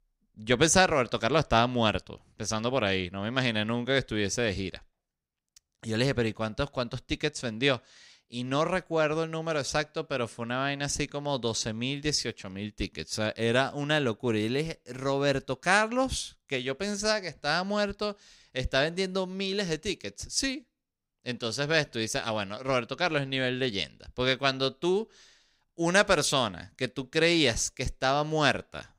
yo pensaba que Roberto Carlos estaba muerto, Pensando por ahí. No me imaginé nunca que estuviese de gira. Y yo le dije, pero ¿y cuántos, cuántos tickets vendió? Y no recuerdo el número exacto, pero fue una vaina así como 12 mil, mil tickets. O sea, era una locura. Y le dije, Roberto Carlos, que yo pensaba que estaba muerto, está vendiendo miles de tickets. Sí. Entonces ves, tú dices, ah, bueno, Roberto Carlos es nivel leyenda, porque cuando tú, una persona que tú creías que estaba muerta,